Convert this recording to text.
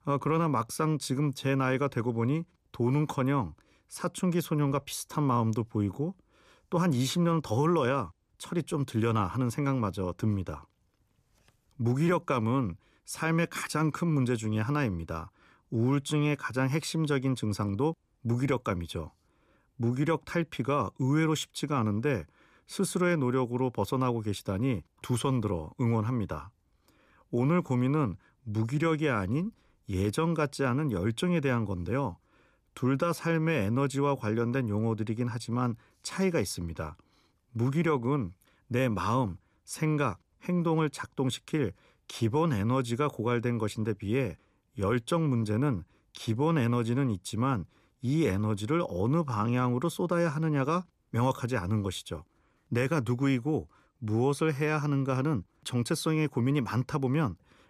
그러나 막상 지금 제 나이가 되고 보니 도는커녕 사춘기 소년과 비슷한 마음도 보이고 또한 20년 더 흘러야 철이 좀 들려나 하는 생각마저 듭니다. 무기력감은 삶의 가장 큰 문제 중에 하나입니다. 우울증의 가장 핵심적인 증상도 무기력감이죠. 무기력 탈피가 의외로 쉽지가 않은데 스스로의 노력으로 벗어나고 계시다니 두손 들어 응원합니다. 오늘 고민은 무기력이 아닌 예전 같지 않은 열정에 대한 건데요. 둘다 삶의 에너지와 관련된 용어들이긴 하지만 차이가 있습니다. 무기력은 내 마음, 생각, 행동을 작동시킬 기본 에너지가 고갈된 것인데 비해 열정 문제는 기본 에너지는 있지만 이 에너지를 어느 방향으로 쏟아야 하느냐가 명확하지 않은 것이죠. 내가 누구이고 무엇을 해야 하는가 하는 정체성의 고민이 많다 보면